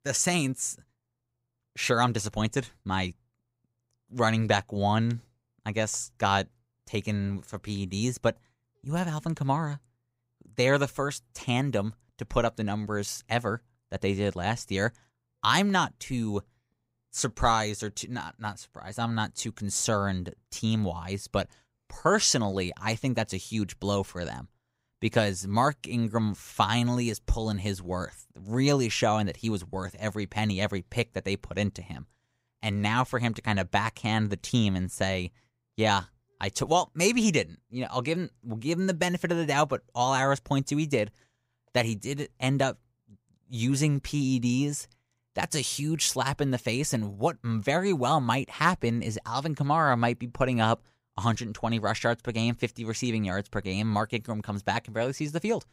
the Saints, sure, I'm disappointed. My running back one, I guess, got taken for PEDs. But you have Alvin Kamara. They're the first tandem to put up the numbers ever that they did last year i'm not too surprised or too, not, not surprised i'm not too concerned team-wise but personally i think that's a huge blow for them because mark ingram finally is pulling his worth really showing that he was worth every penny every pick that they put into him and now for him to kind of backhand the team and say yeah i took well maybe he didn't you know i'll give him we'll give him the benefit of the doubt but all arrows points to he did that he did end up using PEDs, that's a huge slap in the face. And what very well might happen is Alvin Kamara might be putting up 120 rush yards per game, 50 receiving yards per game. Mark Ingram comes back and barely sees the field.